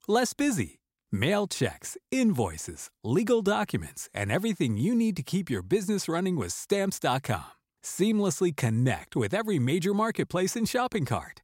less busy. Mail checks, invoices, legal documents, and everything you need to keep your business running with Stamps.com seamlessly connect with every major marketplace and shopping cart.